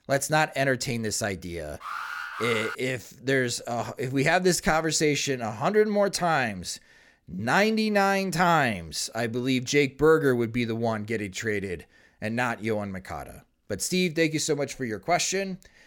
let's not entertain this idea if there's a, if we have this conversation a hundred more times 99 times. I believe Jake Berger would be the one getting traded and not Yohan makata but Steve, thank you so much for your question.